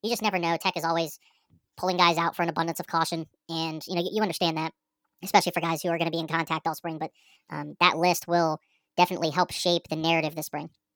you just never know. Tech is always pulling guys out for an abundance of caution. And, you know, you, you understand that, especially for guys who are going to be in contact all spring. But um, that list will definitely help shape the narrative this spring,